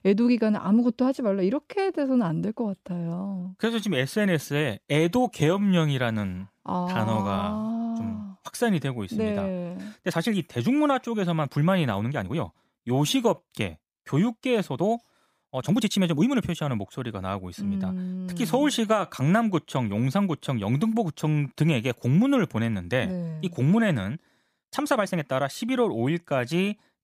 애도 기간은 아무것도 하지 말라 이렇게 해서는안될것 같아요. 그래서 지금 SNS에 애도 개엄령이라는 아. 단어가 확산이 되고 있습니다. 네. 근데 사실 이 대중문화 쪽에서만 불만이 나오는 게 아니고요. 요식업계, 교육계에서도 어 정부 지침에 좀 의문을 표시하는 목소리가 나오고 있습니다. 음... 특히 서울시가 강남구청, 용산구청, 영등포구청 등에게 공문을 보냈는데 네. 이 공문에는 참사 발생에 따라 11월 5일까지